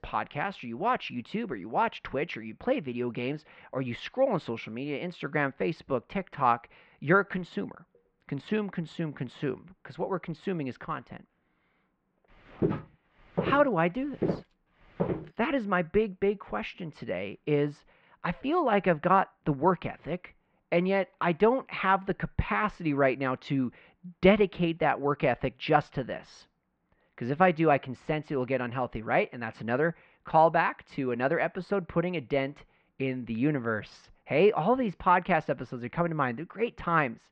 podcast or you watch youtube or you watch twitch or you play video games or you scroll on social media instagram facebook tiktok you're a consumer consume consume consume because what we're consuming is content how do i do this that is my big big question today is i feel like i've got the work ethic and yet, I don't have the capacity right now to dedicate that work ethic just to this. Because if I do, I can sense it will get unhealthy, right? And that's another callback to another episode putting a dent in the universe. Hey, all these podcast episodes are coming to mind. They're great times.